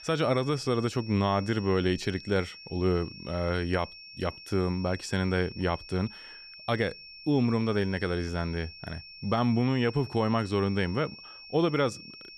Sadece arada sırada çok nadir böyle içerikler oluyor e, yap, yaptığım belki senin de yaptığın. Aga okay. Umurumda değil ne kadar izlendi hani ben bunu yapıp koymak zorundayım ve o da biraz